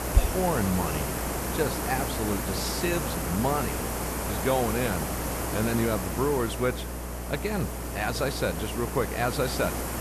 pouring money in, just absolute just sieves of money just going in and then you have the Brewers, which again, as I said, just real quick, as I said,